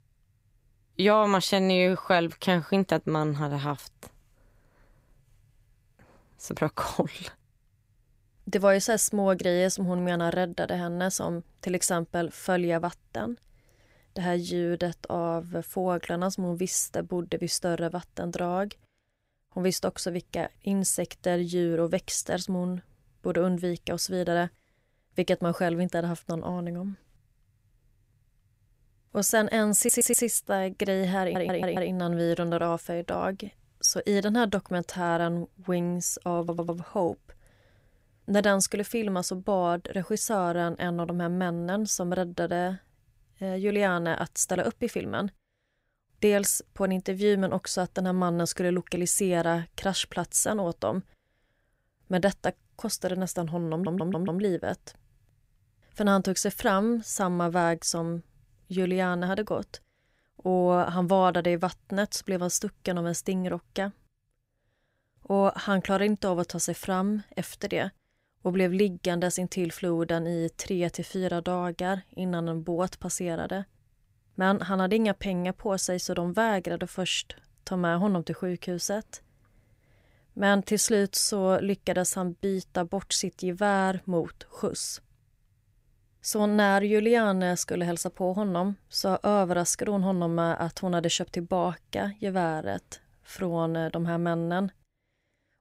Ja, man känner ju själv kanske inte att man hade haft så bra koll. Det var ju så här små grejer som hon menar räddade henne, som till exempel följa vatten. Det här ljudet av fåglarna som hon visste bodde vid större vattendrag. Hon visste också vilka insekter, djur och växter som hon borde undvika och så vidare, vilket man själv inte hade haft någon aning om. Och sen en sista grej här innan vi rundar av för idag. Så i den här dokumentären Wings of Hope, när den skulle filmas så bad regissören en av de här männen som räddade eh, Juliane att ställa upp i filmen. Dels på en intervju, men också att den här mannen skulle lokalisera kraschplatsen åt dem. Men detta kostade nästan honom livet. För när han tog sig fram samma väg som Juliane hade gått och han vadade i vattnet, så blev han stucken av en stingrocka. Och han klarade inte av att ta sig fram efter det och blev sin sin floden i tre till fyra dagar innan en båt passerade. Men han hade inga pengar på sig, så de vägrade först ta med honom till sjukhuset. Men till slut så lyckades han byta bort sitt gevär mot skjuts. Så när Julianne skulle hälsa på honom så överraskade hon honom med att hon hade köpt tillbaka geväret från de här männen.